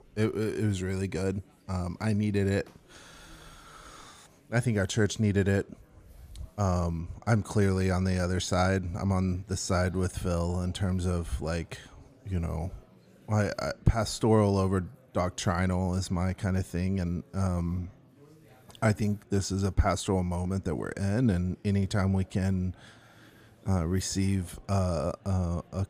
It, it was really good. Um, I needed it. I think our church needed it. Um, I'm clearly on the other side. I'm on the side with Phil in terms of like, you know, I, I pastoral over doctrinal is my kind of thing. And, um, I think this is a pastoral moment that we're in, and anytime we can uh, receive a, a, a